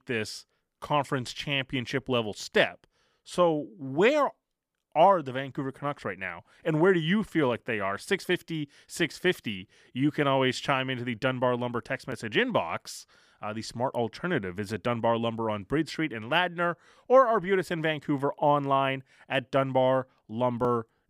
this conference championship level step. So, where are the Vancouver Canucks right now? And where do you feel like they are? 650, 650. You can always chime into the Dunbar Lumber text message inbox. Uh, the smart alternative is at Dunbar Lumber on Bridge Street in Ladner or Arbutus in Vancouver online at